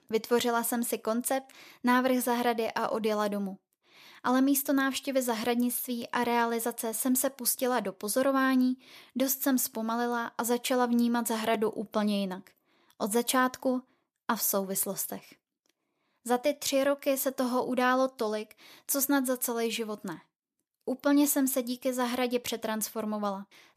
Vytvořila jsem si koncept, návrh zahrady a odjela domů. Ale místo návštěvy zahradnictví a realizace jsem se pustila do pozorování, dost jsem zpomalila a začala vnímat zahradu úplně jinak. Od začátku a v souvislostech. Za ty tři roky se toho událo tolik, co snad za celý život ne. Úplně jsem se díky zahradě přetransformovala.